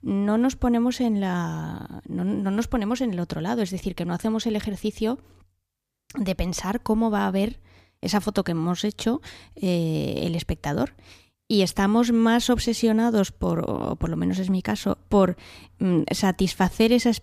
no nos ponemos en la no, no nos ponemos en el otro lado es decir que no hacemos el ejercicio de pensar cómo va a ver esa foto que hemos hecho eh, el espectador y estamos más obsesionados por, o por lo menos es mi caso, por satisfacer esa